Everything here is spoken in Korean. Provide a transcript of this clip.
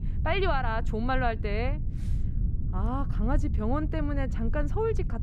빨리 와라. 좋은 말로 할 때. 아, 강아지 병원 때문에 잠깐 서울집